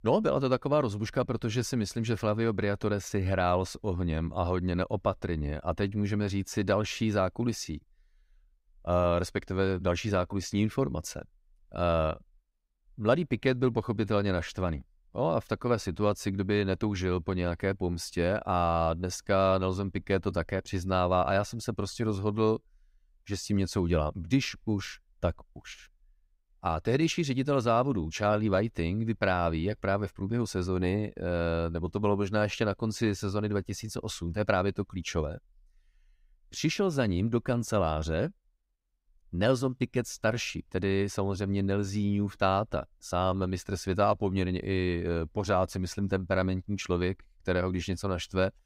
No, byla to taková rozbuška, protože si myslím, že Flavio Briatore si hrál s ohněm a hodně neopatrně. A teď můžeme říct si další zákulisí, e, respektive další zákulisní informace. E, mladý Piket byl pochopitelně naštvaný. O, a v takové situaci, kdyby netoužil po nějaké pomstě a dneska Nelson Piket to také přiznává a já jsem se prostě rozhodl, že s tím něco udělám. Když už, tak už. A tehdejší ředitel závodu Charlie Whiting vypráví, jak právě v průběhu sezony, nebo to bylo možná ještě na konci sezony 2008, to je právě to klíčové, přišel za ním do kanceláře Nelson Pickett starší, tedy samozřejmě Nelsonův táta, sám mistr světa a poměrně i pořád si myslím temperamentní člověk, kterého když něco naštve,